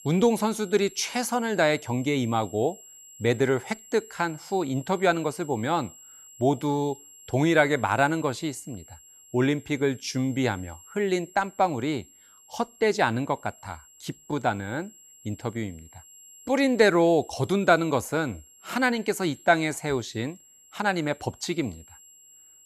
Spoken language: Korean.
운동선수들이 최선을 다해 경기에 임하고 매들을 획득한 후 인터뷰하는 것을 보면 모두 동일하게 말하는 것이 있습니다. 올림픽을 준비하며 흘린 땀방울이 헛되지 않은 것 같아 기쁘다는 인터뷰입니다. 뿌린대로 거둔다는 것은 하나님께서 이 땅에 세우신 하나님의 법칙입니다.